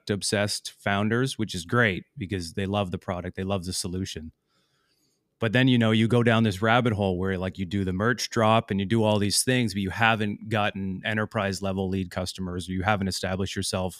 obsessed founders which is great because they love the product they love the solution but then you know you go down this rabbit hole where like you do the merch drop and you do all these things but you haven't gotten enterprise level lead customers or you haven't established yourself